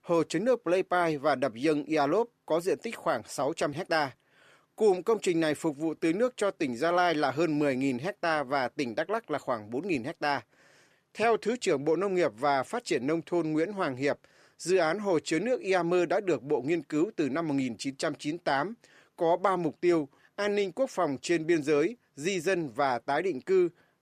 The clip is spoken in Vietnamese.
hồ chứa nước Pleipai và đập dân Ialop có diện tích khoảng 600 hecta. Cụm công trình này phục vụ tưới nước cho tỉnh Gia Lai là hơn 10.000 hecta và tỉnh Đắk Lắc là khoảng 4.000 hecta. Theo Thứ trưởng Bộ Nông nghiệp và Phát triển Nông thôn Nguyễn Hoàng Hiệp, dự án hồ chứa nước Mơ đã được Bộ Nghiên cứu từ năm 1998, có 3 mục tiêu, an ninh quốc phòng trên biên giới, di dân và tái định cư,